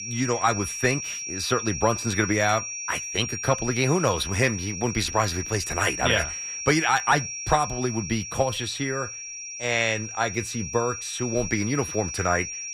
you know, I would think certainly Brunson's gonna be out. I think a couple of game. Who knows with him? he wouldn't be surprised if he plays tonight. I yeah. Mean, but you know, I, I probably would be cautious here, and I could see Burks, who won't be in uniform tonight,